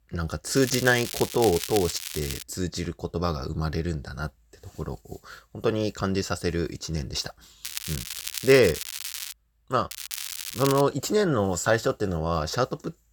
なんか通じないことを通して通じる言葉が生まれるんだなってところを本当に感じさせる一年でした、うん。で、まあ、その一年の最初っていうのは、シャートプッ